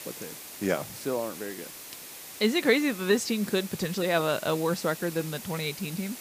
but they yeah. still aren't very good. Is it crazy that this team could potentially have a, a worse record than the 2018 team?